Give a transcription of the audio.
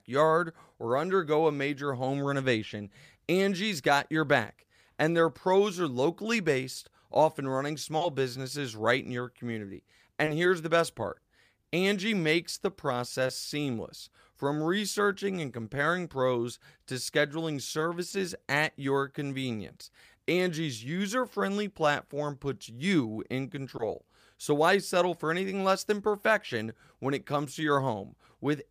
or undergo a major home renovation, Angie's got your back. And their pros are locally based, often running small businesses right in your community. And here's the best part Angie makes the process seamless from researching and comparing pros to scheduling services at your convenience. Angie's user friendly platform puts you in control. So, why settle for anything less than perfection when it comes to your home? With